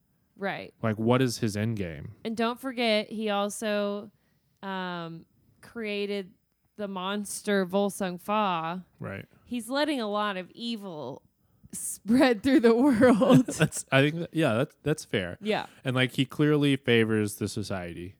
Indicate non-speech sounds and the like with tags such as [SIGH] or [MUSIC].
Right. Like, what is his end game? And don't forget, he also um, created the monster Volsung Fa. Right. He's letting a lot of evil spread through the world. [LAUGHS] [LAUGHS] that's I think that, yeah, that's that's fair. Yeah. And like he clearly favors the society.